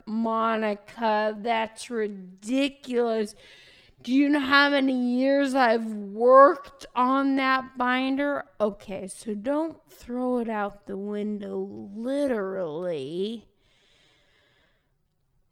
Monica. That's ridiculous. Do you know how many years I've worked on that binder? Okay, so don't throw it out the window, literally.